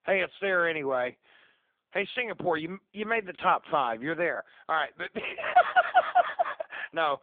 Hey, it's there anyway. Hey, Singapore, you, you made the top five. You're there. All right. But no,